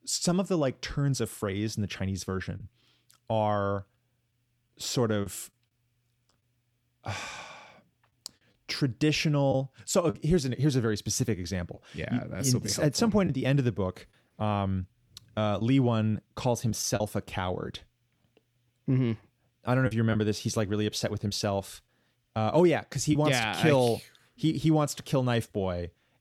some of the like turns of phrase in the Chinese version are sort of uh, traditional so uh, here's an here's a very specific example yeah that's in, at some point at the end of the book um uh Lee one calls himself a coward mm-hmm. I don't know if you remember this he's like really upset with himself uh oh yeah because he wants yeah, to kill. I- he, he wants to kill Knife Boy,